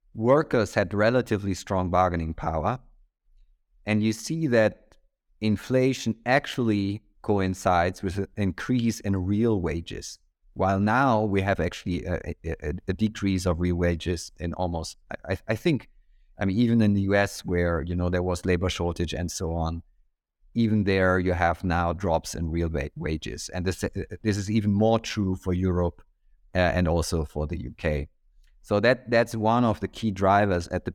workers had relatively strong bargaining power, and you see that inflation actually coincides with an increase in real wages. While now we have actually a, a, a decrease of real wages in almost, I, I think, I mean, even in the U.S., where you know there was labor shortage and so on, even there you have now drops in real wages, and this, this is even more true for Europe. Uh, and also for the UK, so that that's one of the key drivers at the